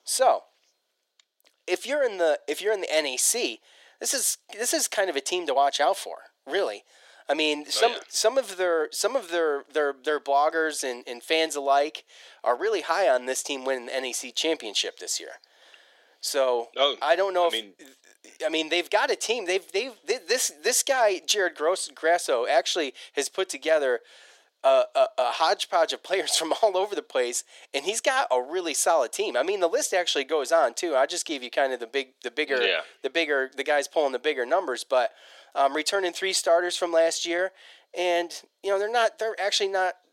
So, if you're in the if you're in the NAC, this is this is kind of a team to watch out for. Really, I mean oh, some yeah. some of their some of their, their their bloggers and and fans alike are really high on this team winning the NAC championship this year. So oh, I don't know. I if mean, – I mean they've got a team. They've they've they, this this guy Jared Gross Grasso actually has put together. Uh, a, a hodgepodge of players from all over the place, and he's got a really solid team. I mean, the list actually goes on too. I just gave you kind of the big, the bigger, yeah. the bigger, the guys pulling the bigger numbers, but um, returning three starters from last year. And, you know, they're not, they're actually not